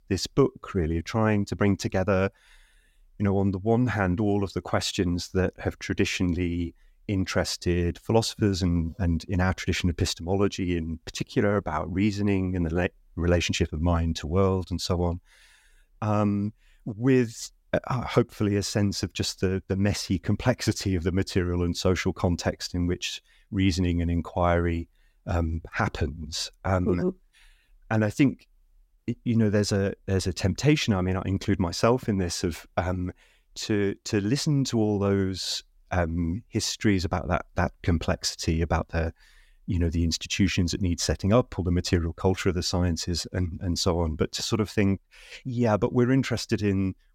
this book. Really, trying to bring together, you know, on the one hand, all of the questions that have traditionally interested philosophers and and in our tradition of epistemology in particular about reasoning and the la- relationship of mind to world and so on um, with uh, hopefully a sense of just the the messy complexity of the material and social context in which reasoning and inquiry um, happens um, mm-hmm. and i think you know there's a there's a temptation i mean I include myself in this of um, to to listen to all those um, histories about that—that that complexity, about the, you know, the institutions that need setting up, or the material culture of the sciences, and, and so on. But to sort of think, yeah, but we're interested in